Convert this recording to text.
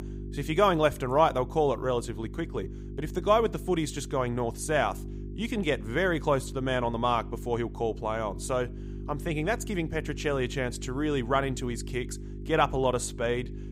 So if you're going left and right, they'll call it relatively quickly. But if the guy with the footy is just going north south, you can get very close to the man on the mark before he'll call play on. So I'm thinking that's giving Petricelli a chance to really run into his kicks, get up a lot of speed.